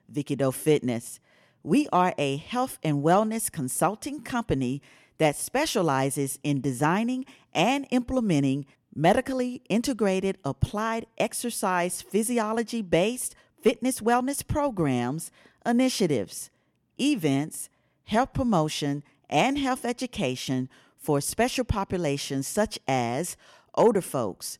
Vicky Doe Fitness. We are a health and wellness consulting company that specializes in designing and implementing medically integrated applied exercise physiology based fitness wellness programs, initiatives, events, health promotion, and health education for special populations such as older folks,